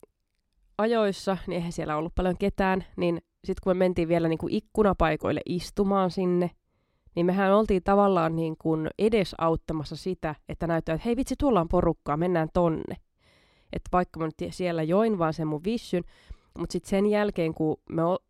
ajoissa, niin eihän siellä ollut paljon ketään. Niin sitten kun me mentiin vielä niin kuin ikkunapaikoille istumaan sinne, niin mehän me oltiin tavallaan niin kuin edesauttamassa sitä, että näyttää, että hei vitsi tuolla porukkaa, mennään tonne että vaikka mä nyt siellä join vaan sen mun vissyn, mutta sitten sen jälkeen, kun me